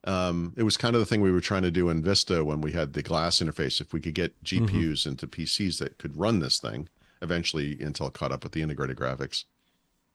Um, it was kind of the thing we were trying to do in Vista when we had the glass interface. If we could get GPUs mm-hmm. into PCs that could run this thing, eventually Intel caught up with the integrated graphics.